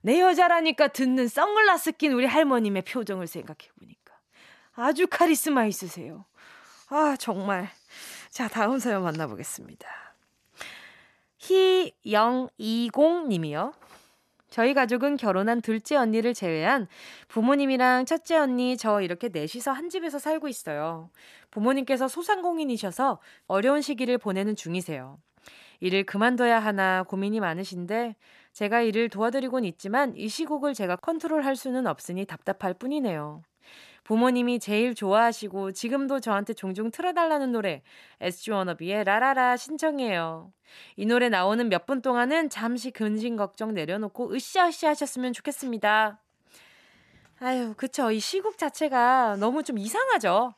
내 여자라니까 듣는 선글라스 낀 우리 할머님의 표정을 생각해보니까 아주 카리스마 있으세요. 아 정말. 자 다음 사연 만나보겠습니다. 희영20님이요. 저희 가족은 결혼한 둘째 언니를 제외한 부모님이랑 첫째 언니, 저 이렇게 넷이서 한 집에서 살고 있어요. 부모님께서 소상공인이셔서 어려운 시기를 보내는 중이세요. 일을 그만둬야 하나 고민이 많으신데, 제가 일을 도와드리곤 있지만, 이 시국을 제가 컨트롤 할 수는 없으니 답답할 뿐이네요. 부모님이 제일 좋아하시고 지금도 저한테 종종 틀어달라는 노래 SG워너비의 라라라 신청이에요이 노래 나오는 몇분 동안은 잠시 근심 걱정 내려놓고 으쌰으쌰하셨으면 좋겠습니다. 아유, 그쵸? 이 시국 자체가 너무 좀 이상하죠.